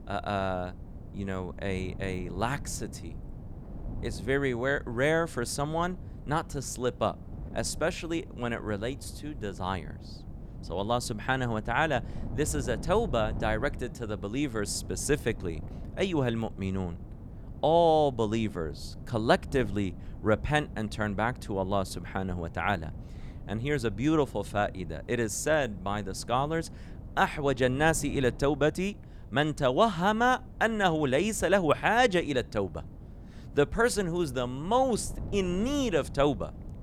uh, you know, a a laxity. It's very rare for someone not to slip up, especially when it relates to desires. So, Allah subhanahu wa ta'ala, this is a tawbah directed to the believers specifically. Ayyuhal muminun All believers collectively repent and turn back to Allah subhanahu wa ta'ala. And here's a beautiful fa'ida. It is said by the scholars: nasi إِلَى, من أنه ليس له الى The person who's the most in need of tawbah,